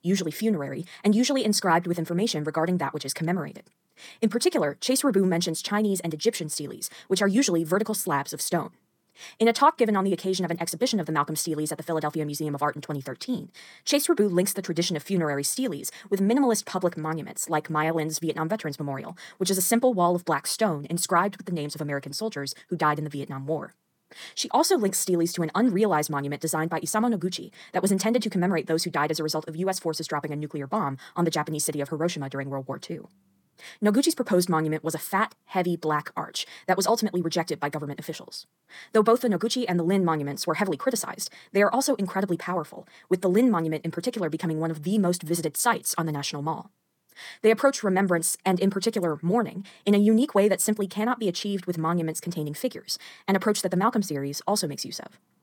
usually funerary and usually inscribed with information regarding that which is commemorated. In particular, Chase Rabou mentions Chinese and Egyptian steles, which are usually vertical slabs of stone. In a talk given on the occasion of an exhibition of the Malcolm steles at the Philadelphia Museum of Art in 2013. Chase Rabu links the tradition of funerary steelies with minimalist public monuments like Maya Lin's Vietnam Veterans Memorial, which is a simple wall of black stone inscribed with the names of American soldiers who died in the Vietnam War. She also links steelies to an unrealized monument designed by Isamu Noguchi that was intended to commemorate those who died as a result of U.S. forces dropping a nuclear bomb on the Japanese city of Hiroshima during World War II. Noguchi's proposed monument was a fat, heavy, black arch that was ultimately rejected by government officials. Though both the Noguchi and the Lin monuments were heavily criticized, they are also incredibly powerful, with the Lin monument in particular becoming one of the most visited sites on the National Mall. They approach remembrance, and in particular mourning, in a unique way that simply cannot be achieved with monuments containing figures, an approach that the Malcolm series also makes use of.